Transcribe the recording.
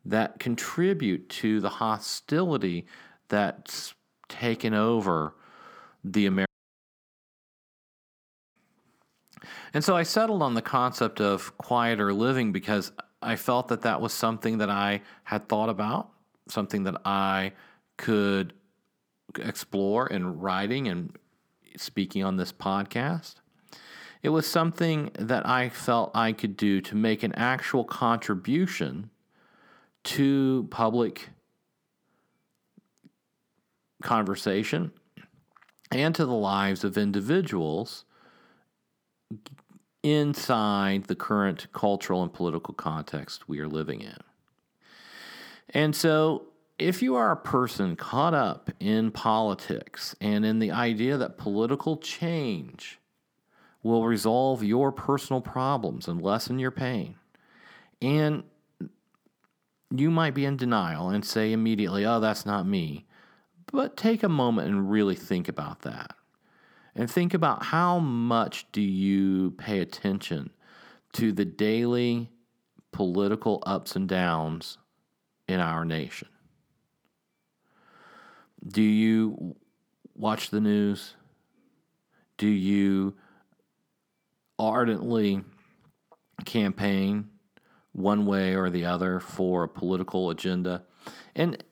that contribute to the hostility that's taken over the American And so I settled on the concept of quieter living because I felt that that was something that I had thought about, something that I could explore in writing and speaking on this podcast. It was something that I felt I could do to make an actual contribution to public conversation and to the lives of individuals inside the current cultural and political context we are living in. And so, if you are a person caught up in politics and in the idea that political change, Will resolve your personal problems and lessen your pain. And you might be in denial and say immediately, oh, that's not me. But take a moment and really think about that. And think about how much do you pay attention to the daily political ups and downs in our nation? Do you watch the news? Do you? Ardently campaign one way or the other for a political agenda. And